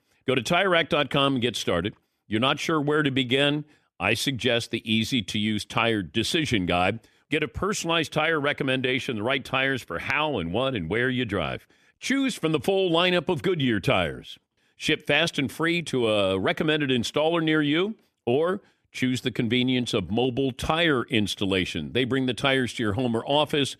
Go to tirerack.com and get started. You're not sure where to begin. I suggest the easy to use tire decision guide. Get a personalized tire recommendation—the right tires for how, and what, and where you drive. Choose from the full lineup of Goodyear tires. Ship fast and free to a recommended installer near you, or choose the convenience of mobile tire installation. They bring the tires to your home or office